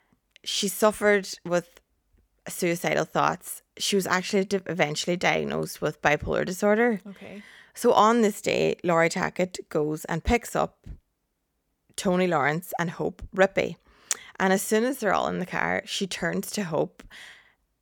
She suffered with suicidal thoughts. She was actually eventually diagnosed with bipolar disorder. Okay. So on this day, Laurie Tackett goes and picks up Tony Lawrence and Hope Rippy, and as soon as they're all in the car, she turns to Hope,